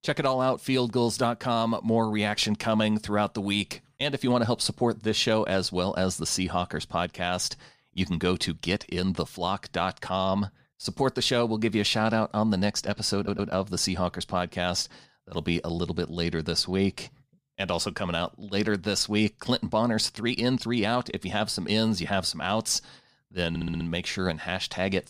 Check it all out, fieldgoals.com. More reaction coming throughout the week. And if you want to help support this show as well as the Seahawkers podcast, you can go to getintheflock.com. Support the show. We'll give you a shout out on the next episode of the Seahawkers podcast. That'll be a little bit later this week. And also coming out later this week, Clinton Bonner's three in, three out. If you have some ins, you have some outs, then make sure and hashtag it